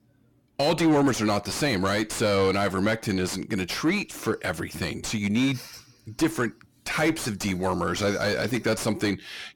all dewormers are not the same, right? So an ivermectin isn't going to treat for everything. So you need different types of dewormers. I, I, I think that's something,